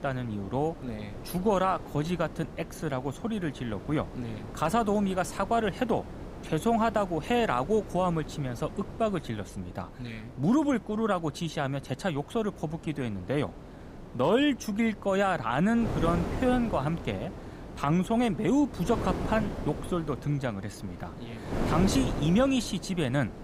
이유로 네. 죽어라 거지 같은 X라고 소리를 질렀고요. 네. 가사도우미가 사과를 해도 죄송하다고 해라고 고함을 치면서 윽박을 질렀습니다. 네. 무릎을 꿇으라고 지시하며 재차 욕설을 퍼붓기도 했는데요. 널 죽일 거야 라는 그런 표현과 함께 방송에 매우 부적합한 욕설도 등장을 했습니다. 네. 당시 이명희 씨 집에는